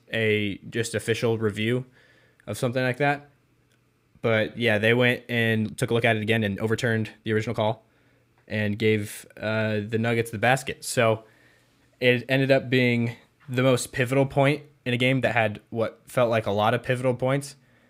a just official review of something like that, but yeah, they went and took a look at it again and overturned the original call, and gave uh, the Nuggets the basket. So it ended up being the most pivotal point in a game that had what felt like a lot of pivotal points,